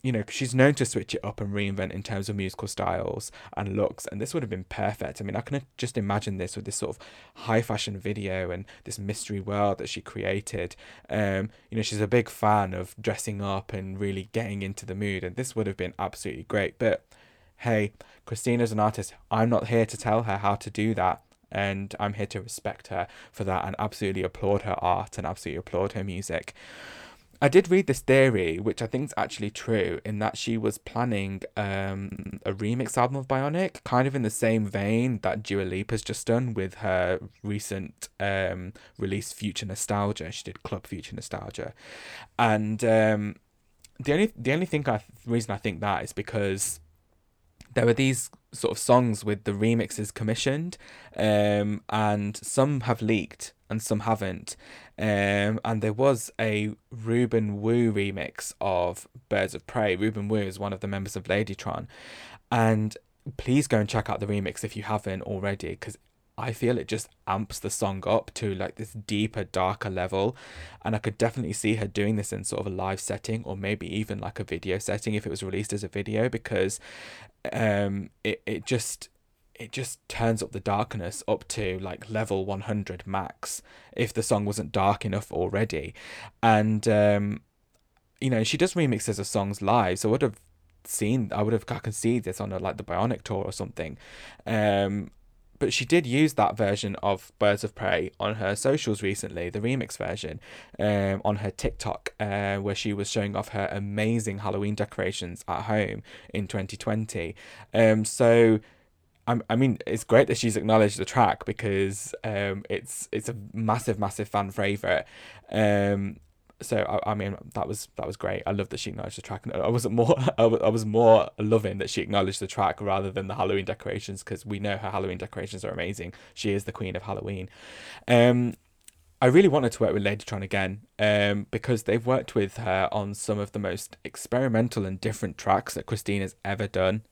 you know, she's known to switch it up and reinvent in terms of musical styles and looks, and this would have been perfect. I mean, I can just imagine this with this sort of high fashion video and this mystery world that she created. Um, you know, she's a big fan of dressing up and really getting into the mood, and this would have been absolutely great. But hey, Christina's an artist, I'm not here to tell her how to do that. And I'm here to respect her for that, and absolutely applaud her art, and absolutely applaud her music. I did read this theory, which I think is actually true, in that she was planning um, a remix album of Bionic, kind of in the same vein that Dua Lipa has just done with her recent um, release, Future Nostalgia. She did Club Future Nostalgia, and um, the only the only thing I th- reason I think that is because. There were these sort of songs with the remixes commissioned. Um, and some have leaked and some haven't. Um and there was a Ruben Wu remix of Birds of Prey. Ruben Wu is one of the members of Ladytron. And please go and check out the remix if you haven't already, because I feel it just amps the song up to like this deeper, darker level. And I could definitely see her doing this in sort of a live setting or maybe even like a video setting if it was released as a video, because um it, it just it just turns up the darkness up to like level 100 max if the song wasn't dark enough already and um you know she does remixes of songs live so i would have seen i would have conceded this on a, like the bionic tour or something um but she did use that version of Birds of Prey on her socials recently, the remix version, um, on her TikTok, uh, where she was showing off her amazing Halloween decorations at home in twenty twenty. Um, so, I'm, I mean, it's great that she's acknowledged the track because um, it's it's a massive, massive fan favorite. Um, so I, I mean that was that was great. I love that she acknowledged the track no, I wasn't more I, w- I was more loving that she acknowledged the track rather than the Halloween decorations because we know her Halloween decorations are amazing. She is the queen of Halloween. Um, I really wanted to work with Ladytron again um, because they've worked with her on some of the most experimental and different tracks that Christina's ever done